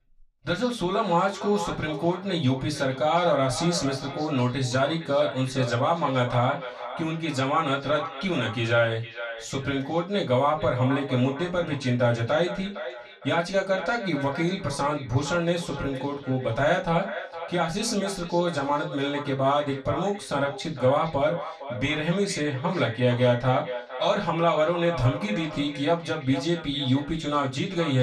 दरअसल 16 मार्च को supreme court ने यूपी सरकार और आशीष मिश्र को नोटिस जारी कर उनसे जवाब मांगा था कि उनकी जमानत रद्द क्यों न की जाए सुप्रीम कोर्ट ने गवाह पर हमले के मुद्दे पर भी चिंता जताई थी याचिकाकर्ता की वकील प्रशांत भूषण ने सुप्रीम कोर्ट को बताया था कि आशीष मिश्र को जमानत मिलने के बाद एक प्रमुख संरक्षित गवाह पर बेरहमी से हमला किया गया था और हमलावरों ने धमकी दी थी कि अब जब बीजेपी यूपी चुनाव जीत गई